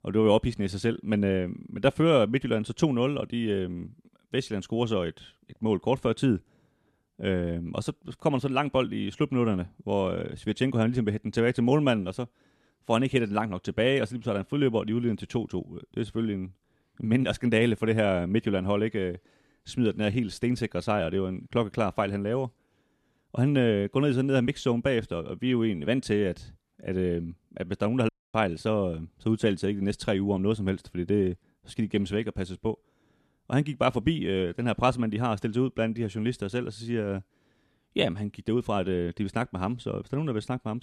og det var jo ophidsende i sig selv. Men, uh, men der fører Midtjylland så 2-0, og de, uh, Vestjylland scorer så et, et mål kort før tid. Uh, og så kommer der så en lang bold i slutminutterne, hvor uh, Svirtjenko har ligesom hættet den tilbage til målmanden, og så får han ikke helt den langt nok tilbage, og så er der en fodløber, og de udleder til 2-2. Det er selvfølgelig en der mindre skandale for det her Midtjylland-hold, ikke smider den her helt stensikre sejr, og det er jo en klokkeklar fejl, han laver. Og han øh, går ned i sådan noget her mixzone bagefter, og vi er jo egentlig vant til, at, at, øh, at, hvis der er nogen, der har fejl, så, så udtaler sig ikke de næste tre uger om noget som helst, fordi det så skal de sig væk og passes på. Og han gik bare forbi øh, den her pressemand, de har stillet sig ud blandt de her journalister selv, og så siger øh, ja, han gik derud fra, at øh, de vil snakke med ham, så hvis der er nogen, der vil snakke med ham,